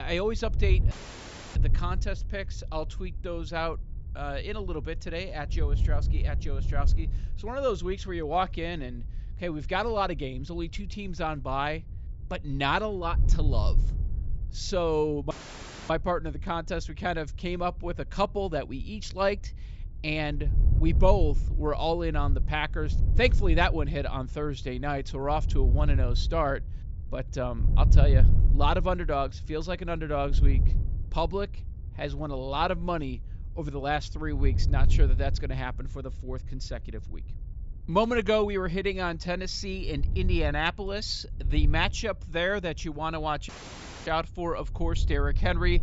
I always update the contest picks. I'll tweak those out uh, in a little bit today at Joe Ostrowski at Joe Ostrowski. It's one of those weeks where you walk in and okay, we've got a lot of games. Only two teams on by, but not a lot to love. So my partner, the contest, we kind of came up with a couple that we each liked and. We both were all in on the Packers. Thankfully, that one hit on Thursday night, so we're off to a one-and-zero start. But um, I'll tell you, a lot of underdogs. Feels like an underdogs week. Public has won a lot of money over the last three weeks. Not sure that that's going to happen for the fourth consecutive week. Moment ago, we were hitting on Tennessee and Indianapolis. The matchup there that you want to watch out for, of course, Derrick Henry,